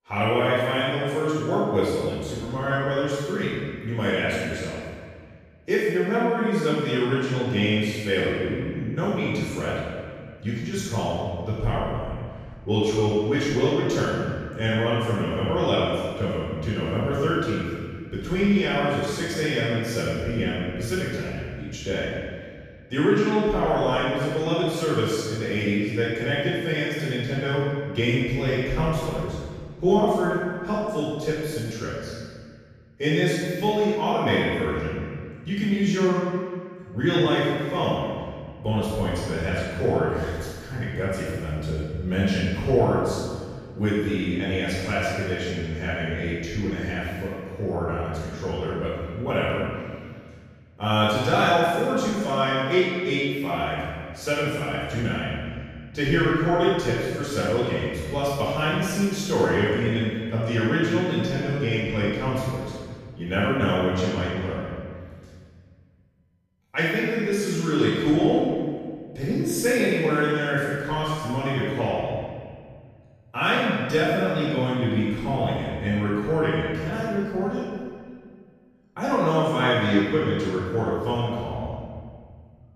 How do I find the first warp whistle in Super Mario Bros. 3? You might ask yourself. If your memories of the original games fail you, no need to fret. You can just call the Power Line, which will, which will return and run from November 11th to, v- to November 13th between the hours of 6 a.m. and 7 p.m. Pacific Time each day. The original Power Line was a beloved service in the 80s that connected fans to Nintendo gameplay counselors. Who offered helpful tips and tricks? In this fully automated version, you can use your real life phone bonus points if it has a cord. It's kind of gutsy for them to mention cords with the NES Classic Edition having a two and a half foot cord on its controller, but whatever. Uh, to dial 425 885 7529. To hear recorded tips for several games, plus behind the scenes story of the, of the original Nintendo gameplay counselors. You never know what you might learn. I think that this is really cool. They didn't say anywhere in there if it costs money to call. I am definitely going to be calling it and recording it. Can I record it? I don't know if I have the equipment to record a phone call.